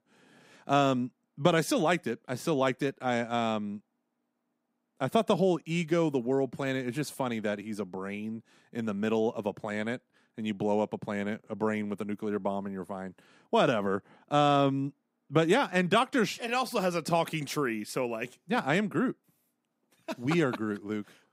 um, but I still liked it, I still liked it. I, um, I thought the whole ego, the world planet, it's just funny that he's a brain in the middle of a planet and you blow up a planet, a brain with a nuclear bomb and you're fine. Whatever. Um, but yeah, and Dr. Sh- it also has a talking tree. So, like, yeah, I am Groot. We are Groot, Luke.